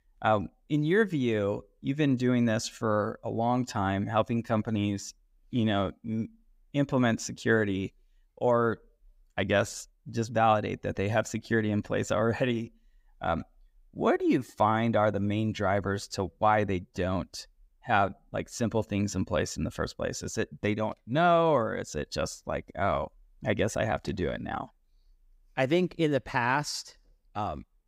Um, in your view, you've been doing this for a long time, helping companies. You know, implement security, or I guess just validate that they have security in place already. Um, What do you find are the main drivers to why they don't have like simple things in place in the first place? Is it they don't know, or is it just like, oh, I guess I have to do it now? I think in the past, um,